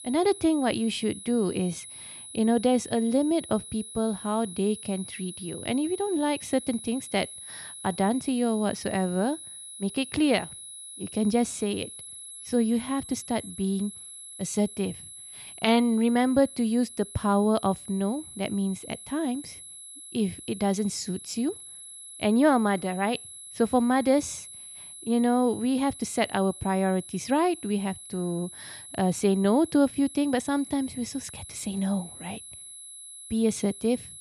Another thing, what you should do is, you know, there's a limit of people how they can treat you. And if you don't like certain things that are done to you or whatsoever, make it clear. You can just say it. So, you have to start being assertive. And remember to use the power of no. That means at times, if it doesn't suit you. And you're a mother, right? So for mothers, you know, we have to set our priorities right. We have to uh, say no to a few things, but sometimes we're so scared to say no, right? Be assertive.